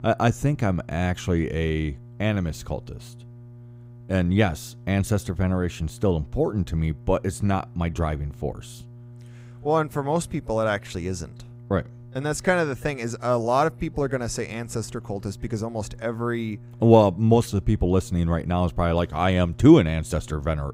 I, I think I'm actually a animist cultist. And yes, ancestor veneration is still important to me, but it's not my driving force. Well, and for most people, it actually isn't. Right, and that's kind of the thing. Is a lot of people are going to say ancestor cultist because almost every. Well, most of the people listening right now is probably like I am too an ancestor vener